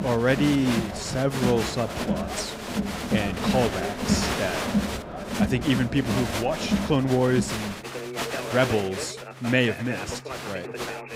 already several subplots and callbacks that i think even people who have watched clone wars and rebels may have missed right